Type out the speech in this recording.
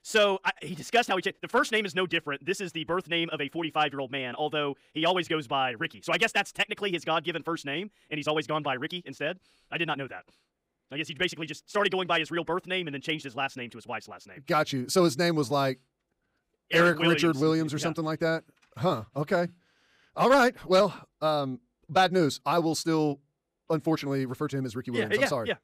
so I, he discussed how he changed the first name is no different this is the birth name of a 45 year old man although he always goes by ricky so i guess that's technically his god given first name and he's always gone by ricky instead i did not know that i guess he basically just started going by his real birth name and then changed his last name to his wife's last name got you so his name was like eric, eric williams. richard williams or yeah. something like that huh okay all right. Well, um, bad news. I will still, unfortunately, refer to him as Ricky Williams. Yeah, yeah, I'm sorry. Yeah,